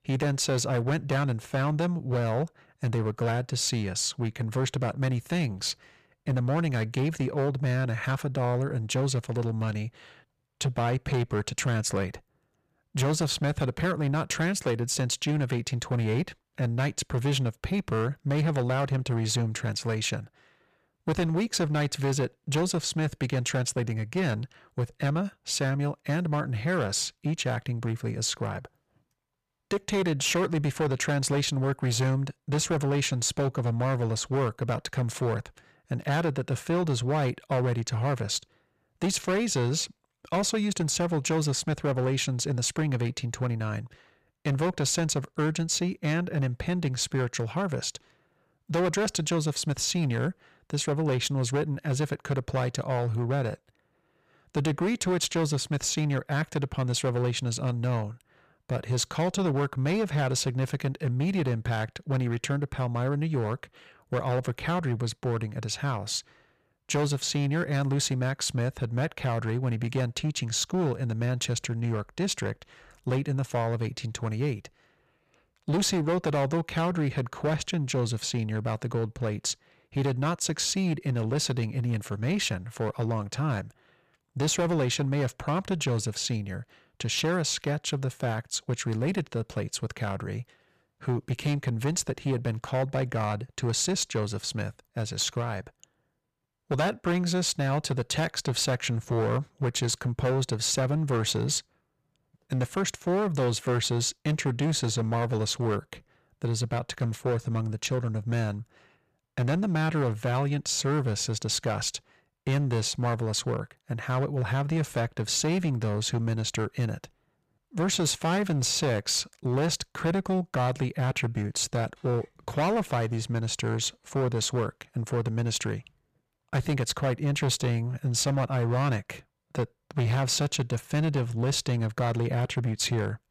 He then says, I went down and found them well, and they were glad to see us. We conversed about many things. In the morning, I gave the old man a half a dollar and Joseph a little money to buy paper to translate. Joseph Smith had apparently not translated since June of 1828, and Knight's provision of paper may have allowed him to resume translation. Within weeks of Knight's visit, Joseph Smith began translating again, with Emma, Samuel, and Martin Harris each acting briefly as scribe. Dictated shortly before the translation work resumed, this revelation spoke of a marvelous work about to come forth, and added that the field is white already to harvest. These phrases, also used in several Joseph Smith revelations in the spring of 1829, invoked a sense of urgency and an impending spiritual harvest. Though addressed to Joseph Smith Sr., this revelation was written as if it could apply to all who read it. The degree to which Joseph Smith Sr acted upon this revelation is unknown, but his call to the work may have had a significant immediate impact when he returned to Palmyra, New York, where Oliver Cowdery was boarding at his house. Joseph Sr and Lucy Mack Smith had met Cowdery when he began teaching school in the Manchester, New York district late in the fall of 1828. Lucy wrote that although Cowdery had questioned Joseph Sr about the gold plates, he did not succeed in eliciting any information for a long time. This revelation may have prompted Joseph Sr. to share a sketch of the facts which related to the plates with Cowdery, who became convinced that he had been called by God to assist Joseph Smith as his scribe. Well, that brings us now to the text of section four, which is composed of seven verses. And the first four of those verses introduces a marvelous work that is about to come forth among the children of men. And then the matter of valiant service is discussed in this marvelous work and how it will have the effect of saving those who minister in it. Verses 5 and 6 list critical godly attributes that will qualify these ministers for this work and for the ministry. I think it's quite interesting and somewhat ironic that we have such a definitive listing of godly attributes here